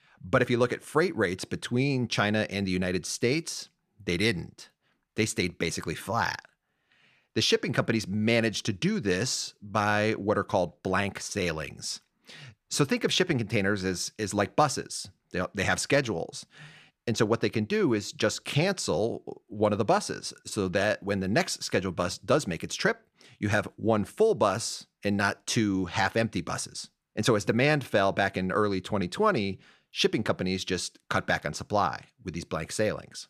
But if you look at freight rates between China and the United States, they didn't, they stayed basically flat. The shipping companies manage to do this by what are called blank sailings. So, think of shipping containers as, as like buses, they, they have schedules. And so, what they can do is just cancel one of the buses so that when the next scheduled bus does make its trip, you have one full bus and not two half empty buses. And so, as demand fell back in early 2020, shipping companies just cut back on supply with these blank sailings.